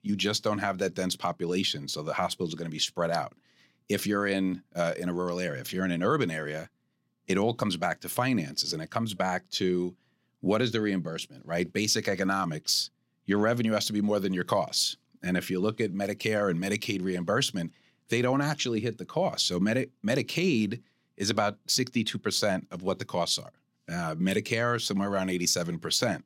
you just don't have that dense population. So the hospitals are going to be spread out. If you're in uh, in a rural area, if you're in an urban area, it all comes back to finances and it comes back to what is the reimbursement, right? Basic economics, your revenue has to be more than your costs. And if you look at Medicare and Medicaid reimbursement, they don't actually hit the cost. So, Medi- Medicaid is about 62% of what the costs are, uh, Medicare is somewhere around